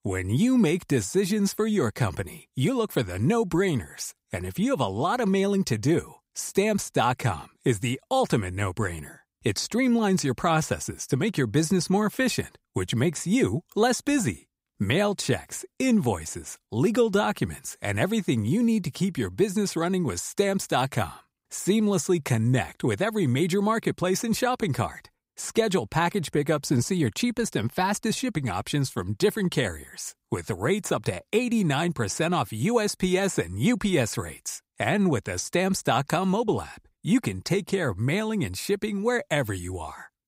when you make decisions for your company you look for the no-brainers and if you have a lot of mailing to do stamps.com is the ultimate no-brainer it streamlines your processes to make your business more efficient which makes you less busy mail checks invoices legal documents and everything you need to keep your business running with stamps.com Seamlessly connect with every major marketplace and shopping cart. Schedule package pickups and see your cheapest and fastest shipping options from different carriers with rates up to 89% off USPS and UPS rates. And with the stamps.com mobile app, you can take care of mailing and shipping wherever you are.